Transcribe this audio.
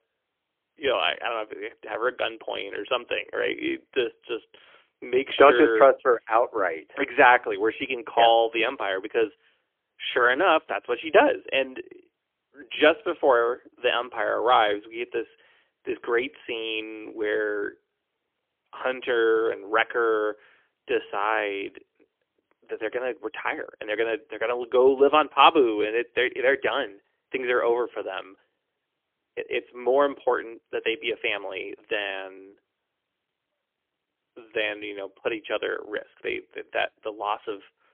you know, like I don't know if you have to have her at gunpoint or something, right? You just, just make don't sure. Don't just trust her outright. Exactly. Where she can call yes. the Empire because. Sure enough, that's what she does. And just before the umpire arrives, we get this this great scene where Hunter and wrecker decide that they're gonna retire and they're gonna they're gonna go live on Pabu and it they're they're done. things are over for them. It, it's more important that they be a family than than you know put each other at risk they that the loss of